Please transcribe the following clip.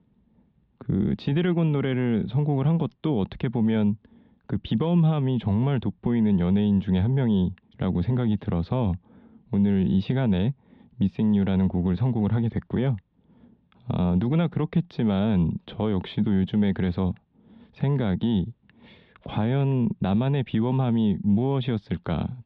그 지드래곤 노래를 선곡을 한 것도 어떻게 보면 그 비범함이 정말 돋보이는 연예인 중에 한 명이라고 생각이 들어서 오늘 이 시간에 미생류라는 곡을 선곡을 하게 됐고요. 아, 누구나 그렇겠지만 저 역시도 요즘에 그래서 생각이 과연 나만의 비범함이 무엇이었을까